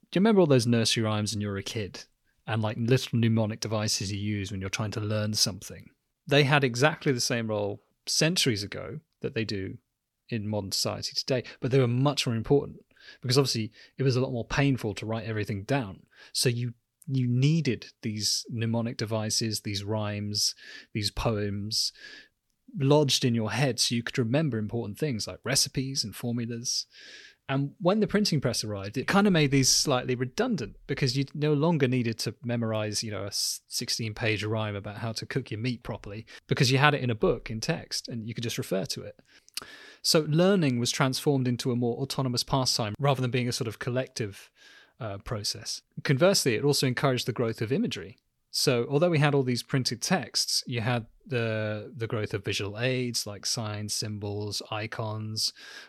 do you remember all those nursery rhymes when you were a kid, and like little mnemonic devices you use when you're trying to learn something? They had exactly the same role centuries ago that they do in modern society today. But they were much more important because obviously it was a lot more painful to write everything down. So you you needed these mnemonic devices, these rhymes, these poems. Lodged in your head so you could remember important things like recipes and formulas. And when the printing press arrived, it kind of made these slightly redundant because you no longer needed to memorize, you know, a 16 page rhyme about how to cook your meat properly because you had it in a book in text and you could just refer to it. So learning was transformed into a more autonomous pastime rather than being a sort of collective uh, process. Conversely, it also encouraged the growth of imagery. So although we had all these printed texts, you had the the growth of visual aids like signs symbols icons